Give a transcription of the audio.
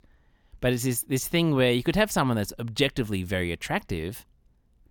But it's this, this thing where you could have someone that's objectively very attractive,